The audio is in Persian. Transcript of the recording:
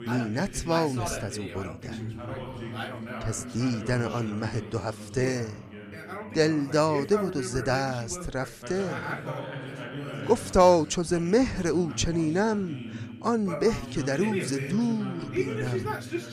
می نتوانست از او بریدن که از دیدن آن مه دو هفته دل داده بود و ز دست رفته گفتا چو ز مهر او چنینم آن به که در روز دور بینم